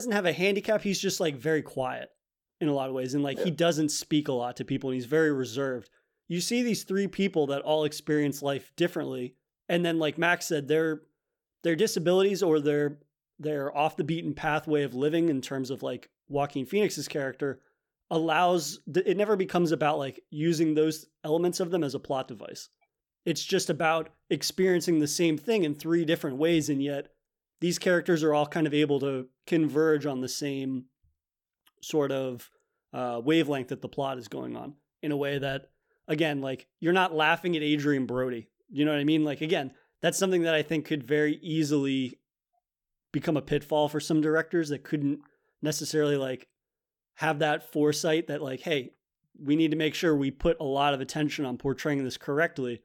have a handicap. He's just like very quiet in a lot of ways. And like yeah. he doesn't speak a lot to people and he's very reserved. You see these three people that all experience life differently. And then, like Max said, they're, their disabilities or their their off the beaten pathway of living, in terms of like Joaquin Phoenix's character, allows it never becomes about like using those elements of them as a plot device. It's just about experiencing the same thing in three different ways. And yet, these characters are all kind of able to converge on the same sort of uh, wavelength that the plot is going on in a way that, again, like you're not laughing at Adrian Brody. You know what I mean? Like, again, that's something that i think could very easily become a pitfall for some directors that couldn't necessarily like have that foresight that like hey we need to make sure we put a lot of attention on portraying this correctly